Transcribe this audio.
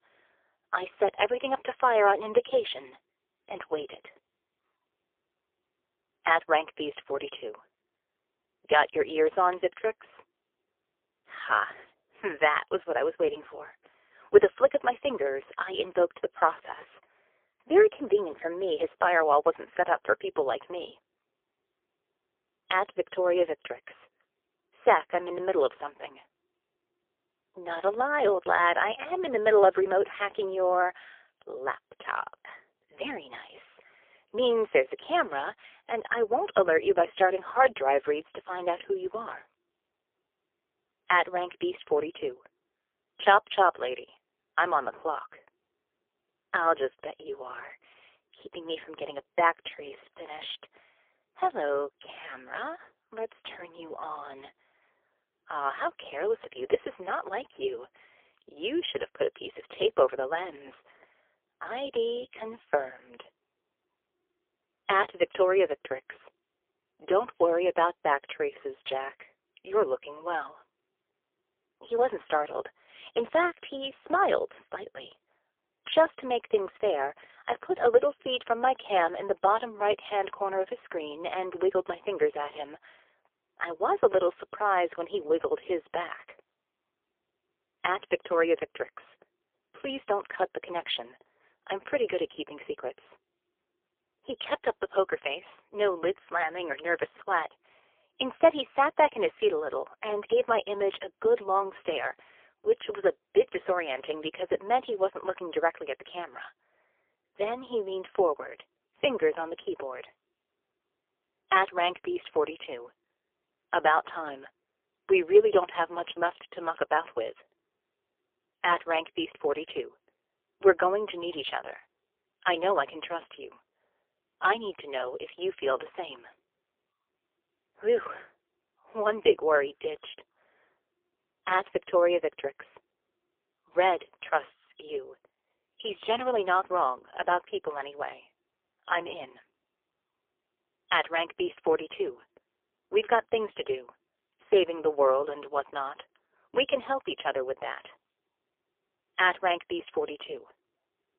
I set everything up to fire on invocation and waited. At rank beast 42. Got your ears on, Victrix? Ha! That was what I was waiting for. With a flick of my fingers, I invoked the process. Very convenient for me, his firewall wasn't set up for people like me. At Victoria Victrix. Sack, I'm in the middle of something. Not a lie, old lad. I am in the middle of remote hacking your laptop. Very nice. Means there's a camera and I won't alert you by starting hard drive reads to find out who you are. At rank beast 42. Chop chop, lady. I'm on the clock. I'll just bet you are keeping me from getting a back trace finished. Hello camera. Let's turn you on. Ah, oh, how careless of you. This is not like you. You should have put a piece of tape over the lens. ID confirmed. At Victoria Victrix. Don't worry about back traces, Jack. You're looking well. He wasn't startled. In fact, he smiled slightly. Just to make things fair, I put a little feed from my cam in the bottom right-hand corner of his screen and wiggled my fingers at him. I was a little surprised when he wiggled his back. At Victoria Victrix. Please don't cut the connection. I'm pretty good at keeping secrets. He kept up the poker face, no lid slamming or nervous sweat. Instead, he sat back in his seat a little and gave my image a good long stare, which was a bit disorienting because it meant he wasn't looking directly at the camera. Then he leaned forward, fingers on the keyboard. At Rank Beast 42. About time. We really don't have much left to muck about with. At Rank Beast 42. We're going to need each other. I know I can trust you. I need to know if you feel the same. Whew. One big worry ditched. At Victoria Victrix. Red trusts you. He's generally not wrong about people anyway. I'm in. At Rank Beast 42. We've got things to do. Saving the world and whatnot. We can help each other with that. At Rank Beast 42.